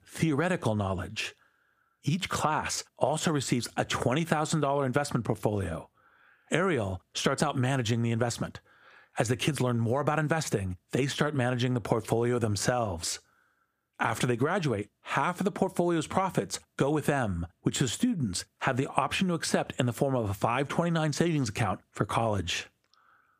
theoretical knowledge. Each class also receives a $20,000 investment portfolio. Ariel starts out managing the investment. As the kids learn more about investing, they start managing the portfolio themselves. After they graduate, half of the portfolio's profits go with them, which the students have the option to accept in the form of a 529 savings account for college.